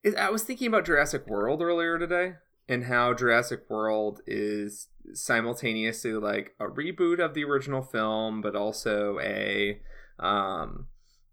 I was thinking about Jurassic World earlier today, and how Jurassic World is simultaneously like a reboot of the original film, but also a, um,